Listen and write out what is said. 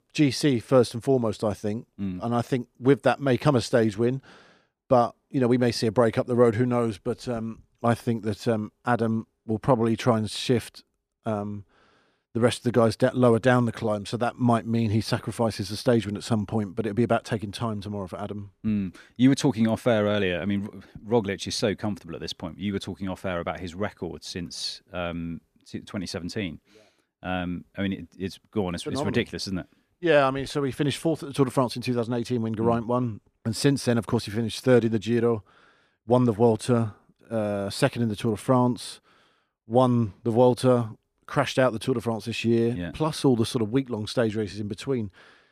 GC first and foremost, I think. Mm. And I think with that may come a stage win. But you know we may see a break up the road. Who knows? But um, I think that um, Adam will probably try and shift um, the rest of the guys de- lower down the climb. So that might mean he sacrifices the stage win at some point. But it'll be about taking time tomorrow for Adam. Mm. You were talking off air earlier. I mean R- Roglic is so comfortable at this point. You were talking off air about his record since um, t- 2017. Yeah. Um, I mean it, it's gone. It's, it's ridiculous, isn't it? Yeah, I mean, so he finished fourth at the Tour de France in 2018 when Geraint mm. won, and since then, of course, he finished third in the Giro, won the Vuelta, uh, second in the Tour de France, won the Vuelta, crashed out the Tour de France this year, yeah. plus all the sort of week-long stage races in between.